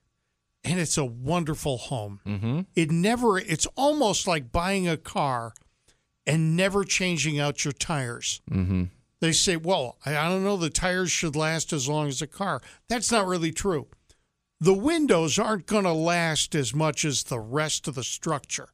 And it's a wonderful home. Mm-hmm. It never—it's almost like buying a car and never changing out your tires. Mm-hmm. They say, "Well, I don't know. The tires should last as long as the car." That's not really true. The windows aren't going to last as much as the rest of the structure,